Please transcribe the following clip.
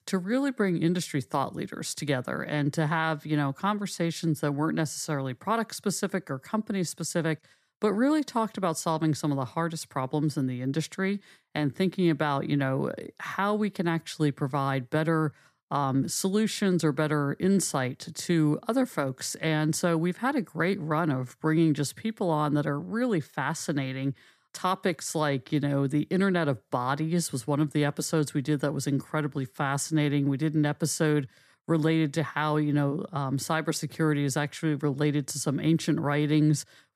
to really bring industry thought leaders together and to have you know conversations that weren't necessarily product specific or company specific but really talked about solving some of the hardest problems in the industry and thinking about you know how we can actually provide better um, solutions or better insight to, to other folks and so we've had a great run of bringing just people on that are really fascinating topics like you know the internet of bodies was one of the episodes we did that was incredibly fascinating we did an episode Related to how you know um, cybersecurity is actually related to some ancient writings.